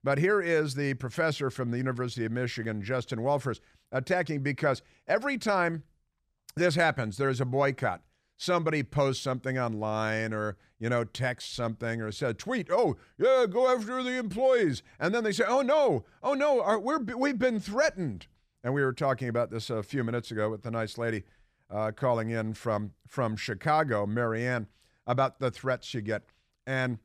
But here is the professor from the University of Michigan, Justin Wolfers, attacking because every time this happens, there's a boycott somebody posts something online or you know text something or said tweet oh yeah go after the employees and then they say oh no oh no we're we've been threatened and we were talking about this a few minutes ago with the nice lady uh, calling in from from chicago marianne about the threats you get and